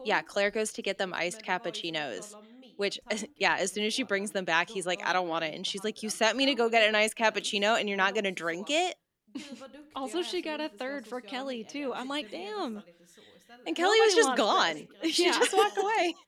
yeah, Claire goes to get them iced cappuccinos, which, yeah, as soon as she brings them back, he's like, I don't want it. And she's like, You sent me to go get an iced cappuccino and you're not going to drink it. Also, she got a third for Kelly, too. I'm like, damn. And Kelly was just gone. This. She yeah. just walked away.